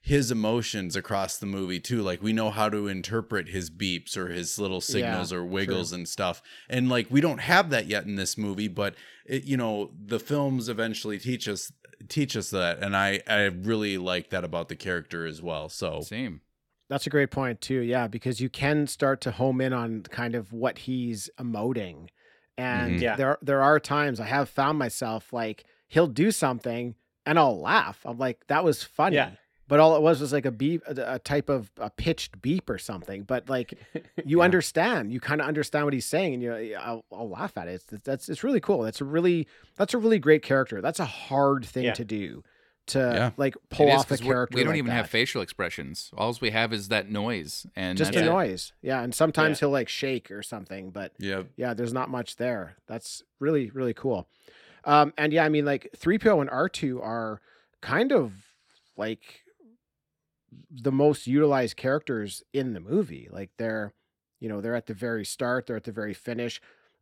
his emotions across the movie too like we know how to interpret his beeps or his little signals yeah, or wiggles true. and stuff and like we don't have that yet in this movie but it, you know the films eventually teach us teach us that and i i really like that about the character as well so same that's a great point too yeah because you can start to home in on kind of what he's emoting and mm-hmm. yeah. there there are times i have found myself like he'll do something and i'll laugh i'm like that was funny yeah but all it was was like a beep a type of a pitched beep or something but like you yeah. understand you kind of understand what he's saying and you I'll, I'll laugh at it it's, that's it's really cool that's really that's a really great character that's a hard thing yeah. to do to yeah. like pull is, off a character we, we like don't even that. have facial expressions all we have is that noise and just that. a noise yeah and sometimes yeah. he'll like shake or something but yeah. yeah there's not much there that's really really cool um and yeah i mean like 3PO and R2 are kind of like the most utilized characters in the movie like they're you know they're at the very start they're at the very finish